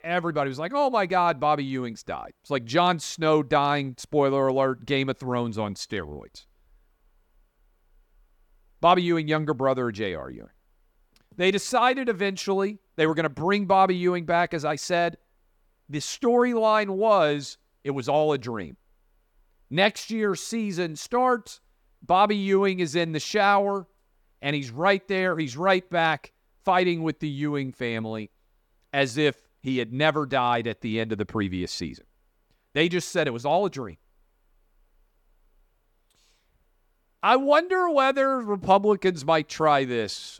Everybody was like, oh my God, Bobby Ewing's died. It's like Jon Snow dying, spoiler alert, Game of Thrones on steroids. Bobby Ewing, younger brother, J.R. Ewing. They decided eventually they were going to bring Bobby Ewing back, as I said. The storyline was it was all a dream. Next year's season starts. Bobby Ewing is in the shower. And he's right there. He's right back fighting with the Ewing family as if he had never died at the end of the previous season. They just said it was all a dream. I wonder whether Republicans might try this